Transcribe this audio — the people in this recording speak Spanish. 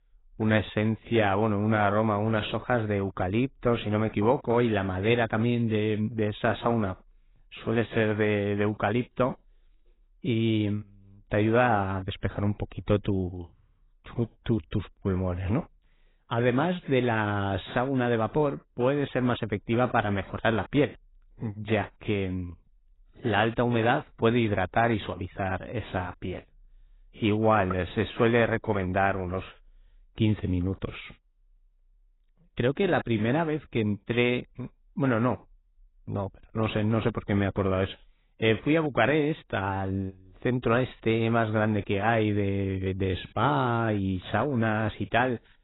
una esencia, bueno, un aroma, unas hojas de eucalipto, si no me equivoco, y la madera también de, de esa sauna suele ser de, de eucalipto, y te ayuda a despejar un poquito tu, tu, tu, tus pulmones. ¿no? Además de la sauna de vapor, puede ser más efectiva para mejorar la piel, ya que la alta humedad puede hidratar y suavizar esa piel. Igual se suele recomendar unos quince minutos. Creo que la primera vez que entré... Bueno, no. No pero no sé no sé por qué me he acordado de eso. Eh, fui a Bucarest, al centro este más grande que hay de, de spa y saunas y tal,